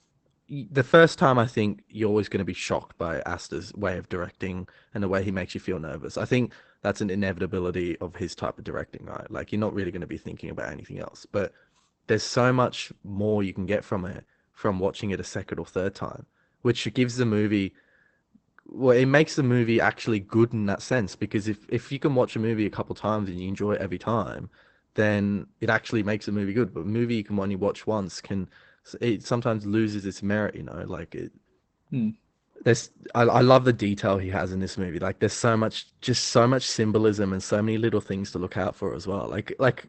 the first time i think you're always going to be shocked by astor's way of directing and the way he makes you feel nervous i think that's an inevitability of his type of directing right like you're not really going to be thinking about anything else but there's so much more you can get from it from watching it a second or third time, which gives the movie well it makes the movie actually good in that sense because if, if you can watch a movie a couple of times and you enjoy it every time, then it actually makes a movie good, but a movie you can only watch once can it sometimes loses its merit you know like it hmm. there's i I love the detail he has in this movie like there's so much just so much symbolism and so many little things to look out for as well like like